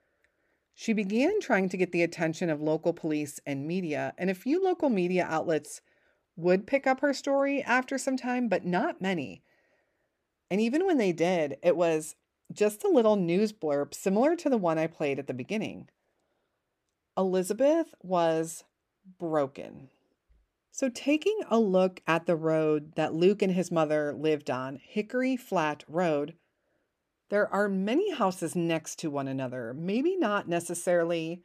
she began trying to get the attention of local police and media and a few local media outlets would pick up her story after some time but not many and even when they did it was just a little news blurb similar to the one i played at the beginning elizabeth was broken so, taking a look at the road that Luke and his mother lived on, Hickory Flat Road, there are many houses next to one another, maybe not necessarily